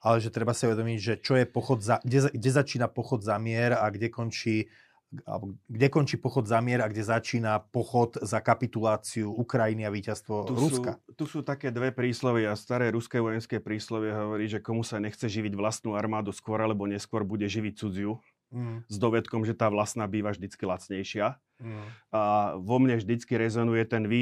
ale že treba sa uvedomiť, že čo je za, kde, kde, začína pochod za mier a kde končí, kde končí pochod za mier a kde začína pochod za kapituláciu Ukrajiny a víťazstvo tu Ruska. Sú, tu sú také dve príslovy a staré ruské vojenské príslovie hovorí, že komu sa nechce živiť vlastnú armádu skôr alebo neskôr bude živiť cudziu. Mm. s dovedkom, že tá vlastná býva vždycky lacnejšia. Mm. A vo mne vždycky rezonuje ten vý...